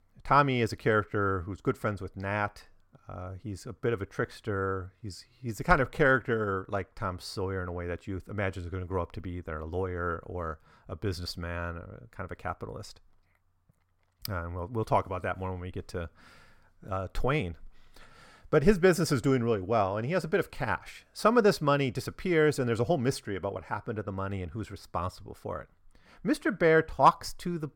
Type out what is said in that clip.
Tommy is a character who's good friends with Nat. Uh, he's a bit of a trickster he's, he's the kind of character like tom sawyer in a way that youth imagines is going to grow up to be either a lawyer or a businessman or kind of a capitalist uh, and we'll, we'll talk about that more when we get to uh, twain but his business is doing really well and he has a bit of cash some of this money disappears and there's a whole mystery about what happened to the money and who's responsible for it mr Bear talks to the